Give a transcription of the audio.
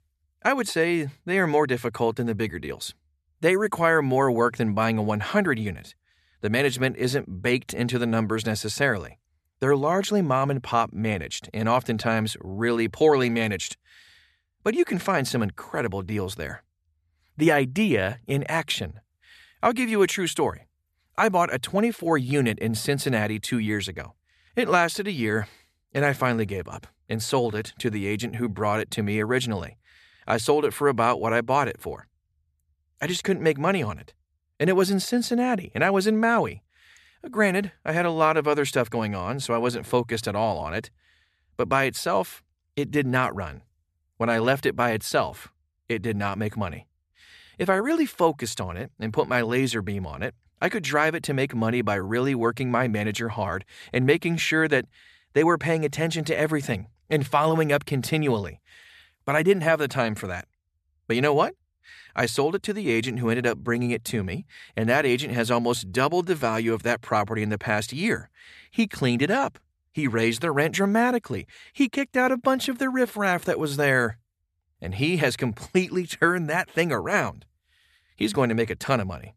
I would say they are more difficult than the bigger deals. They require more work than buying a 100 unit. The management isn't baked into the numbers necessarily. They're largely mom and pop managed and oftentimes really poorly managed. But you can find some incredible deals there. The idea in action. I'll give you a true story. I bought a 24 unit in Cincinnati two years ago. It lasted a year, and I finally gave up and sold it to the agent who brought it to me originally. I sold it for about what I bought it for. I just couldn't make money on it. And it was in Cincinnati, and I was in Maui. Granted, I had a lot of other stuff going on, so I wasn't focused at all on it. But by itself, it did not run. When I left it by itself, it did not make money. If I really focused on it and put my laser beam on it, I could drive it to make money by really working my manager hard and making sure that they were paying attention to everything and following up continually. But I didn't have the time for that. But you know what? I sold it to the agent who ended up bringing it to me, and that agent has almost doubled the value of that property in the past year. He cleaned it up. He raised the rent dramatically. He kicked out a bunch of the riffraff that was there. And he has completely turned that thing around. He's going to make a ton of money.